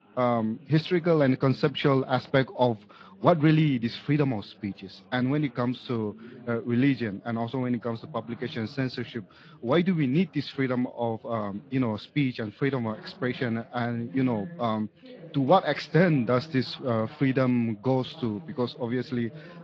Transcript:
historical and conceptual aspect of what really this freedom of speech is, and when it comes to uh, religion, and also when it comes to publication censorship, why do we need this freedom of um, you know, speech and freedom of expression, and you know, um. To what extent does this uh, freedom goes to? Because obviously,